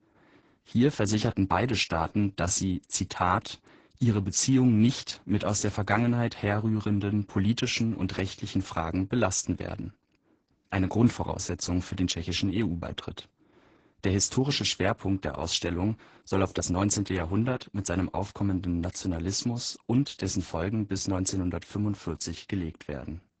Hier versicherten beide Staaten, dass sie, Zitat, ihre Beziehungen nicht mit aus der Vergangenheit herrührenden politischen und rechtlichen Fragen belasten werden. Eine Grundvoraussetzung für den tschechischen EU-Beitritt. Der historische Schwerpunkt der Ausstellung soll auf das 19. Jahrhundert mit seinem aufkommenden Nationalismus und dessen Folgen bis 1945 gelegt werden.